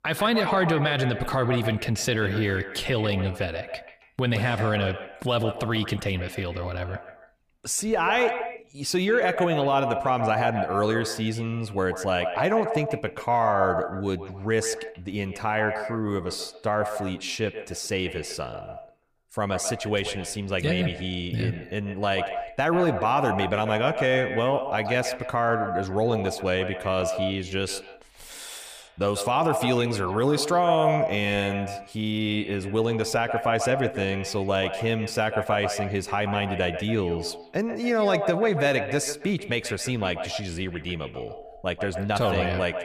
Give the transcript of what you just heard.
I find it hard to imagine that Picard would even consider here killing Vedic when they have her in a level three containment field or whatever. See I so, you're echoing a lot of the problems I had in the earlier seasons where it's like, I don't think that Picard would risk the entire crew of a Starfleet ship to save his son from a situation. It seems like yeah. maybe he yeah. and, and like that really bothered me, but I'm like, okay, well, I guess Picard is rolling this way because he's just those father feelings are really strong and he is willing to sacrifice everything so like him sacrificing his high minded ideals and you know like the way vedic this speech makes her seem like she's just irredeemable like there's nothing totally, yeah. like